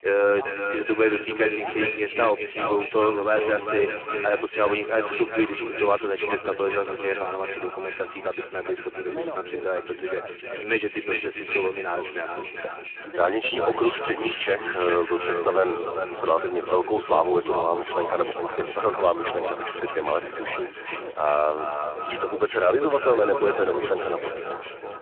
vždycky se to bude dotýkat některých měst a obcí, budou to nové trasy a je potřeba o nich ale tuto chvíli diskutovat a začít stabilizovat různě plánovací dokumentacích, aby jsme byli schopni do budoucna připravit, protože víme, že ty procesy jsou velmi náročné a složité. Dálniční okruh středních Čech byl představen s relativně velkou slávou jako nová myšlenka, nebo vlastně staronová myšlenka, tak před dvěma lety tuším. A je to vůbec realizovatelné, nebo je to jenom myšlenka na papíře?